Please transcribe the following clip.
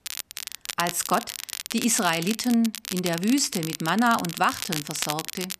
Als Gott die Israeliten in der Wüste mit Manna und Wachteln versorgte,